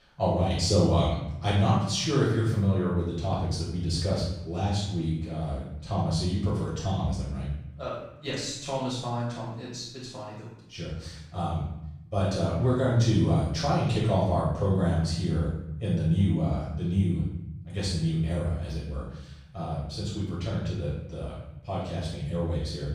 All right. So um, I'm not sure if you're familiar with the topics that we discussed last week, uh, Thomas. So you prefer Tom, is that right? Uh, yes. Tom is fine. Tom, it's it's funny either way. Sure. Um, but uh, we're going to uh, try and kick off our programs here in the new, uh, the new, I guess, the new era, as it were, uh, since we've returned to the the podcasting airwaves here